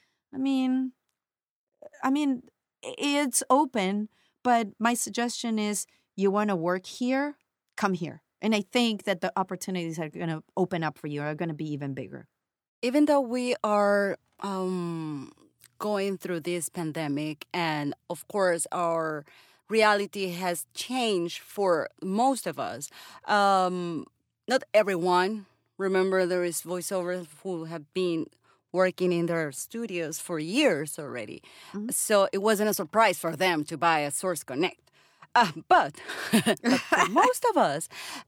i mean i mean it's open but my suggestion is you want to work here come here and i think that the opportunities that are going to open up for you are going to be even bigger even though we are um going through this pandemic and of course our reality has changed for most of us um, not everyone remember there is voiceovers who have been working in their studios for years already mm-hmm. so it wasn't a surprise for them to buy a source connect uh, but, but for most of us